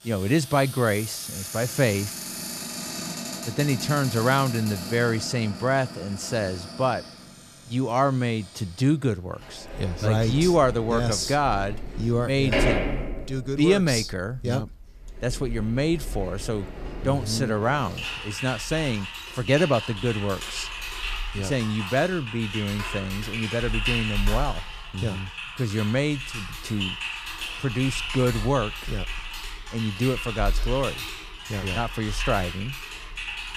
know it is by grace and it's by faith but then he turns around in the very same breath and says but you are made to do good works yes like right. you are the work yes. of god you are made yeah. to do good be works. a maker yeah you know, that's what you're made for so don't mm-hmm. sit around He's not saying forget about the good works Yep. Saying you better be doing things and you better be doing them well, yeah, because you're made to to produce good work, yeah, and you do it for God's glory, yeah, yep. not for your striving,